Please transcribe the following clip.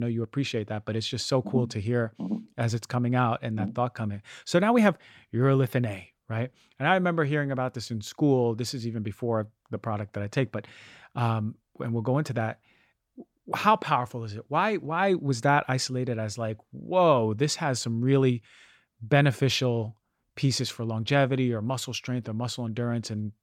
you appreciate that. But it's just so cool mm-hmm. to hear as it's coming out and that mm-hmm. thought coming. So now we have urolithin A right and i remember hearing about this in school this is even before the product that i take but um, and we'll go into that how powerful is it why why was that isolated as like whoa this has some really beneficial pieces for longevity or muscle strength or muscle endurance and